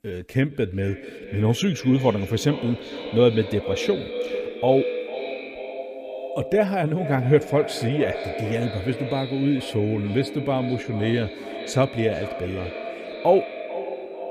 øh, kæmpet med, med nogle psykiske udfordringer, for eksempel noget med depression, og, og der har jeg nogle gange hørt folk sige, at det, det hjælper, hvis du bare går ud i solen, hvis du bare motionerer, så bliver alt bedre. Og